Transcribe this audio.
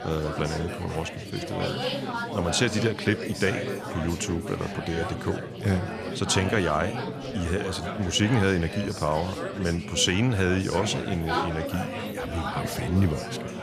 øh, blandt andet på en Roskilde Festival. Når man ser de der klip i dag på YouTube eller på DR.dk, ja. Så tænker jeg, I havde, altså musikken havde energi og power, men på scenen havde I også en energi. Ja, vi var jo fanden i voldske.